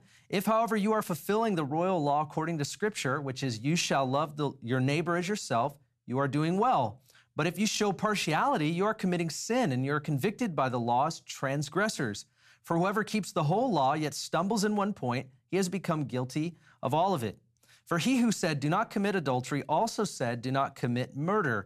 If, however, you are fulfilling the royal law according to Scripture, which is you shall love the, your neighbor as yourself, you are doing well. But if you show partiality, you are committing sin and you are convicted by the law's transgressors. For whoever keeps the whole law yet stumbles in one point, he has become guilty of all of it. For he who said, Do not commit adultery, also said, Do not commit murder.